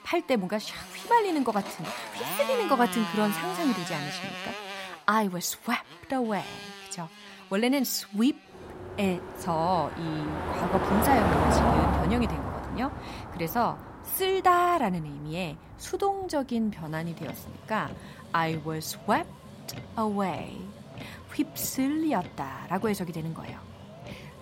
할때 뭔가 샥휘말리는것 같은, 휩쓸리는 것 같은 그런 상상이 되지 않으십니까? I was swept away. 그쵸? 원래는 sweep에서 이 과거 분사형으로 지금 변형이 된 거거든요. 그래서, 쓸다 라는 의미의 수동적인 변환이 되었으니까, I was swept away. 휩쓸렸다 라고 해석이 되는 거예요.